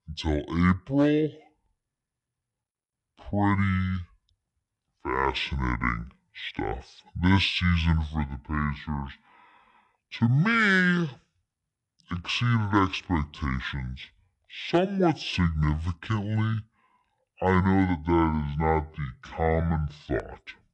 until April pretty fascinating stuff. This season for the Pacers, to me, exceeded expectations somewhat significantly. I know that that is not the common thought,